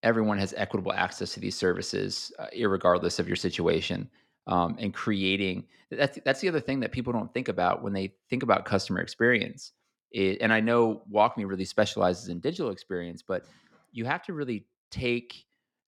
everyone has equitable access to these services, uh, regardless of your situation, um, and creating that's that's the other thing that people don't think about when they think about customer experience. It, and I know WalkMe really specializes in digital experience, but you have to really take